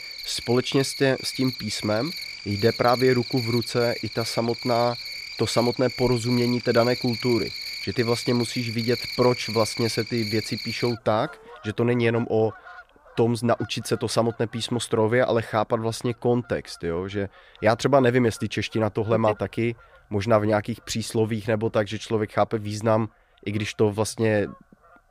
společně s, tě, s tím písmem jde právě ruku v ruce i ta samotná, to samotné porozumění té dané kultury. Že ty vlastně musíš vidět, proč vlastně se ty věci píšou tak, že to není jenom o tom naučit se to samotné písmo strově, ale chápat vlastně kontext. Jo? Že já třeba nevím, jestli čeština tohle ne. má taky, možná v nějakých příslovích nebo tak, že člověk chápe význam, i když to vlastně